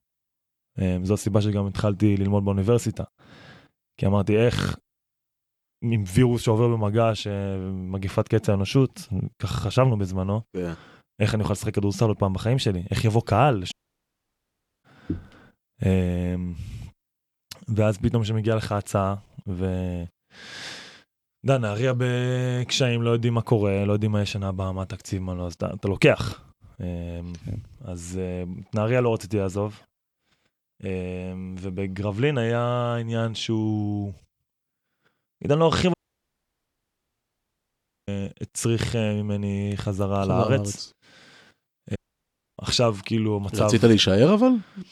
זו הסיבה שגם התחלתי ללמוד באוניברסיטה. כי אמרתי, איך, עם וירוס שעובר במגע, שמגיפת קץ האנושות, ככה חשבנו בזמנו, yeah. איך אני אוכל לשחק כדורסל עוד פעם בחיים שלי? איך יבוא קהל לשלם Yeah. ואז פתאום כשמגיעה לך הצעה, ו... אתה נהריה בקשיים, לא יודעים מה קורה, לא יודעים מה יש ישנה הבאה, מה התקציב, מה לא עושה, אתה לוקח. אז נהריה לא רציתי לעזוב. ובגרבלין היה עניין שהוא, אני לא ארחיב שצריך ממני חזרה לארץ. עכשיו כאילו המצב... רצית להישאר אבל?